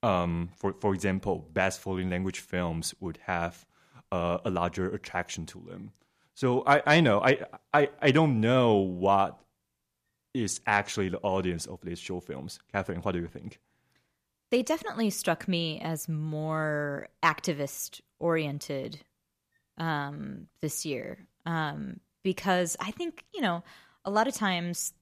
um, for, for example, best foreign language films would have uh, a larger attraction to them. So, I, I, know, I, I, I don't know what is actually the audience of these show films. Catherine, what do you think? They definitely struck me as more activist oriented um this year um because i think you know a lot of times